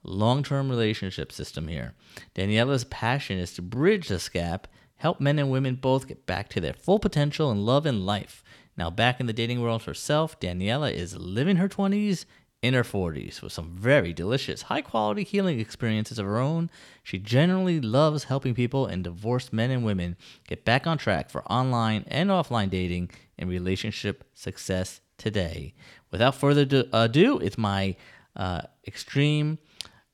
long term relationship system here. Daniela's passion is to bridge this gap, help men and women both get back to their full potential and love in life. Now, back in the dating world herself, Daniela is living her 20s. In her 40s, with some very delicious, high quality healing experiences of her own. She generally loves helping people and divorced men and women get back on track for online and offline dating and relationship success today. Without further ado, it's my uh, extreme